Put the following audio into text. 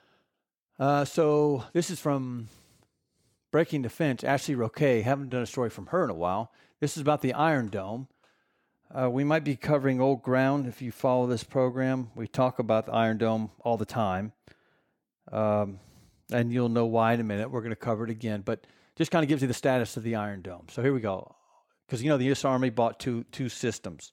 Uh, so, this is from Breaking Defense, Ashley Roquet. Haven't done a story from her in a while. This is about the Iron Dome. Uh, we might be covering old ground if you follow this program. We talk about the Iron Dome all the time. Um, and you'll know why in a minute. We're going to cover it again. But, just kind of gives you the status of the Iron Dome. So, here we go. Because, you know, the U.S. Army bought two, two systems.